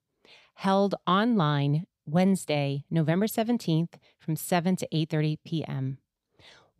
held online Wednesday, November 17th from 7 to 8:30 p.m.